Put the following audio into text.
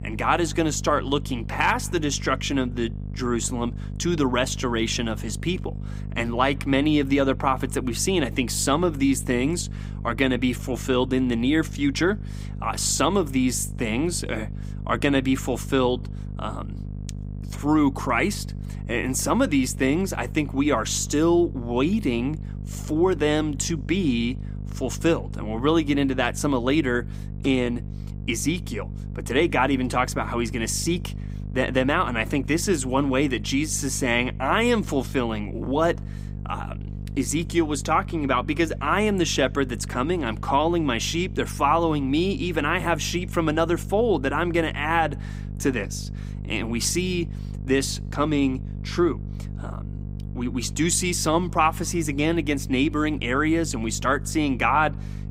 and God is going to start looking past the destruction of the Jerusalem to the restoration of His people. And like many of the other prophets that we've seen, I think some of these things are going to be fulfilled in the near future. Uh, some of these things are, are going to be fulfilled. Um, through Christ. And some of these things, I think we are still waiting for them to be fulfilled. And we'll really get into that some later in Ezekiel. But today, God even talks about how He's going to seek them out. And I think this is one way that Jesus is saying, I am fulfilling what um, Ezekiel was talking about because I am the shepherd that's coming. I'm calling my sheep. They're following me. Even I have sheep from another fold that I'm going to add. To this. And we see this coming true. Um, we, we do see some prophecies again against neighboring areas, and we start seeing God